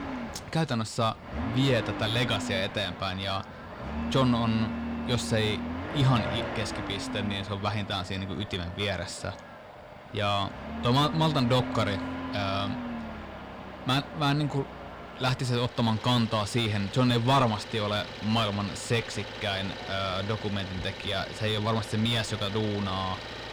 käytännössä vie tätä legasia eteenpäin, ja John on, jos ei ihan keskipiste, niin se on vähintään siinä ytimen vieressä. Ja tuo Maltan Dokkari, ää, mä, mä en niinku, Lähti se ottamaan kantaa siihen, se ei varmasti ole maailman seksikkäin äh, dokumentin tekijä. Se ei ole varmasti se mies, joka duunaa